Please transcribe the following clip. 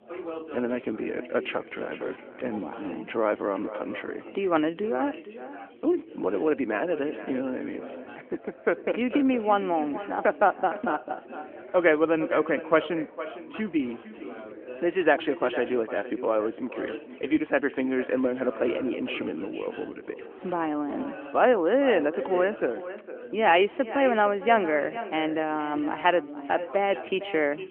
and then I can be a, a truck driver and wow. drive around the country. Do you want to do that? Would I wouldn't want would to be mad at it, you know what I mean? you give me one more Okay, well, then, okay, question to be this is actually a question I do like to ask people. I always am curious if you could snap your fingers and learn how to play any instrument in the world, what would it be? Violin. Violin, that's a cool answer yeah i used to play when i was younger and um, i had a, a bad teacher